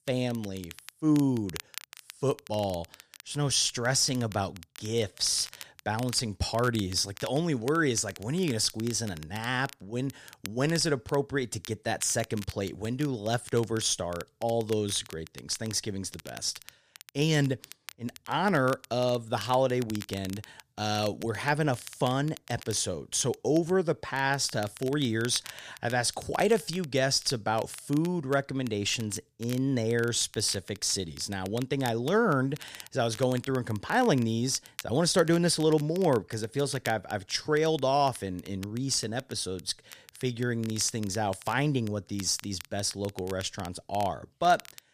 family, food, football. There's no stressing about gifts, balancing parties. Like the only worry is like when are you going to squeeze in a nap? When when is it appropriate to get that second plate? When do leftovers start? All those great things. Thanksgiving's the best. And in honor of the holiday weekend uh, we're having a fun episode so over the past uh, four years i've asked quite a few guests about food recommendations in their specific cities now one thing i learned as i was going through and compiling these is i want to start doing this a little more because it feels like i've, I've trailed off in, in recent episodes figuring these things out finding what these these best local restaurants are but